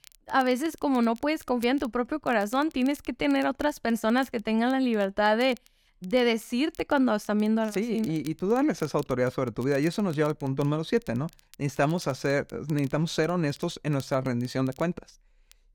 a veces como no puedes confiar en tu propio corazón, tienes que tener otras personas que tengan la libertad de, de decirte cuando están viendo algo. Sí, así, ¿no? y-, y tú darles esa autoridad sobre tu vida, y eso nos lleva al punto número siete, ¿no? Necesitamos, hacer, necesitamos ser honestos en nuestra rendición de cuentas.